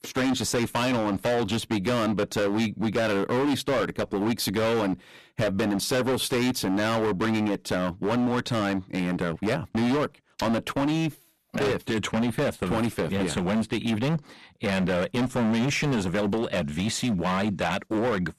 strange to say, final and fall just begun, but uh, we we got an early start a couple of weeks ago and have been in several states, and now we're bringing it uh, one more time, and uh, yeah, New York on the 20. Fifth. 25th. Of, 25th. Yeah, it's yeah. so a Wednesday evening. And uh, information is available at vcy.org